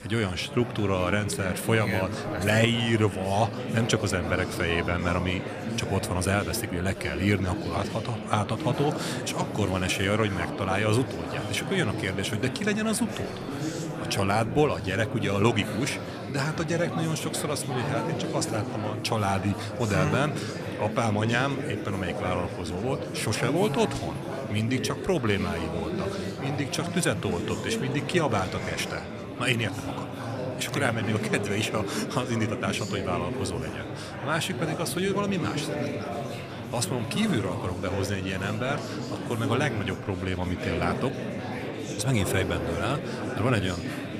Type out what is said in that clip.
egy olyan struktúra, rendszer, folyamat Igen, leírva, nem csak az emberek fejében, mert ami. Csak ott van az elveszik, hogy le kell írni, akkor átadható, és akkor van esély arra, hogy megtalálja az utódját. És akkor jön a kérdés, hogy de ki legyen az utód? A családból a gyerek, ugye, a logikus, de hát a gyerek nagyon sokszor azt mondja, hogy hát én csak azt láttam a családi modellben, uh-huh. hogy apám anyám, éppen amelyik vállalkozó volt, sose volt otthon, mindig csak problémái voltak, mindig csak tüzet oltott, és mindig kiabáltak este. Na én értem akarok és akkor még a kedve is a, az indítatása, hogy vállalkozó legyen. A másik pedig az, hogy ő valami más szeretne. Ha azt mondom, kívülről akarok behozni egy ilyen embert, akkor meg a legnagyobb probléma, amit én látok, az megint fejben dől el, mert van egy olyan